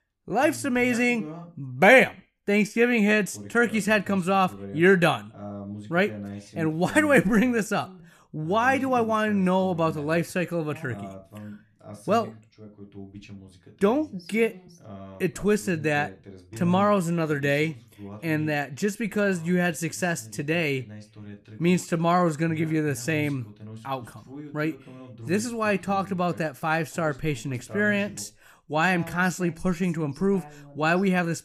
life's amazing bam thanksgiving hits turkey's head comes off you're done right and why do i bring this up why do I want to know about the life cycle of a turkey? Well, don't get it twisted that tomorrow's another day and that just because you had success today means tomorrow's going to give you the same outcome, right? This is why I talked about that five-star patient experience. Why I'm constantly pushing to improve, why we have this